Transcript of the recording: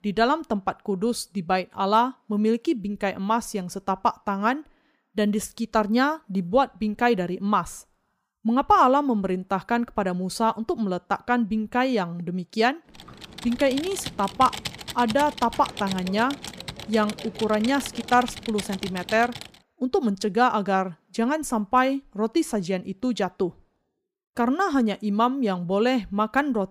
di dalam tempat kudus di Bait Allah memiliki bingkai emas yang setapak tangan dan di sekitarnya dibuat bingkai dari emas. Mengapa Allah memerintahkan kepada Musa untuk meletakkan bingkai yang demikian? Bingkai ini setapak, ada tapak tangannya yang ukurannya sekitar 10 cm untuk mencegah agar jangan sampai roti sajian itu jatuh. Karena hanya imam yang boleh makan